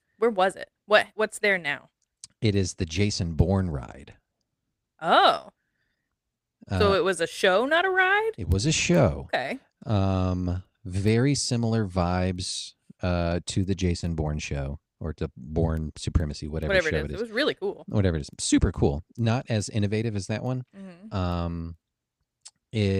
Where was it? What what's there now? It is the Jason Bourne ride. Oh. So uh, it was a show not a ride? It was a show. Okay. Um very similar vibes uh to the Jason Bourne show or to bourne supremacy whatever, whatever show it, is. it is it was really cool whatever it is super cool not as innovative as that one mm-hmm. um